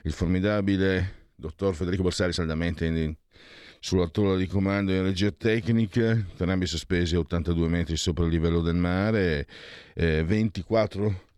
il formidabile dottor Federico Borsari saldamente in, sulla torre di comando in regia tecnica, entrambi sospesi a 82 metri sopra il livello del mare, eh, 24.